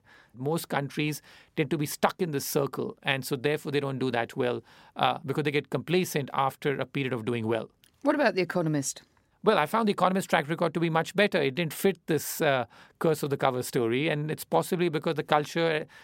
Most countries tend to be stuck in the circle, and so therefore they don't do that well uh, because they get complacent after a period of doing well. What about The Economist? Well, I found the Economist's track record to be much better. It didn't fit this uh, curse of the cover story, and it's possibly because the culture